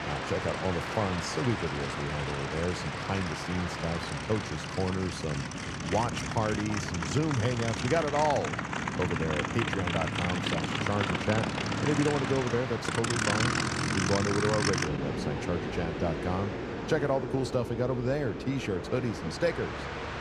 uh, check out all the fun, silly videos we have over there. Some behind-the-scenes stuff, some coaches' corners, some watch parties, some Zoom hangouts. We got it all over there at patreoncom slash chat. And if you don't want to go over there, that's totally fine. You can go on over to our regular website, ChargerChat.com. Check out all the cool stuff we got over there: t-shirts, hoodies, and stickers.